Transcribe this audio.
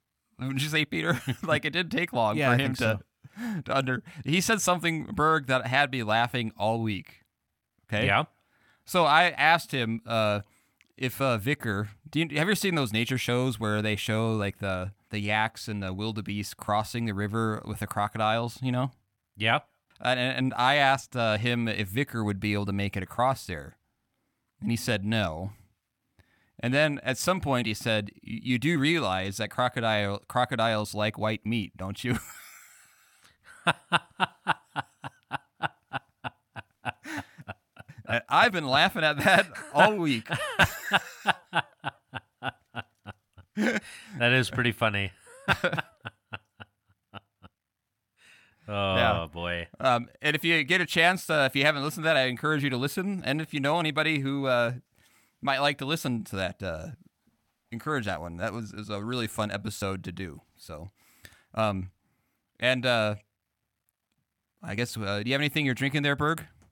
Would you say, Peter? like it didn't take long yeah, for him to so. to under. He said something Berg that had me laughing all week. Okay. Yeah. So I asked him. uh if uh, Vicar, do you, have you ever seen those nature shows where they show like the, the yaks and the wildebeest crossing the river with the crocodiles, you know? Yeah. And, and I asked uh, him if Vicar would be able to make it across there. And he said no. And then at some point he said, y- You do realize that crocodile, crocodiles like white meat, don't you? I've been laughing at that all week. that is pretty funny oh yeah. boy um, and if you get a chance uh, if you haven't listened to that i encourage you to listen and if you know anybody who uh, might like to listen to that uh, encourage that one that was, was a really fun episode to do so um, and uh, i guess uh, do you have anything you're drinking there berg